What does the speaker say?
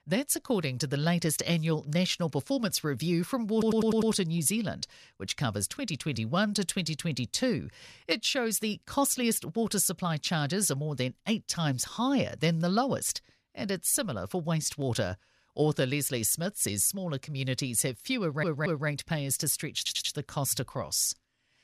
That's according to the latest annual National Performance Review from Water New Zealand, which covers 2021 to 2022. It shows the costliest water supply charges are more than eight times higher than the lowest, and it's similar for wastewater. Author Leslie Smith says smaller communities have fewer ratepayers to stretch the cost across.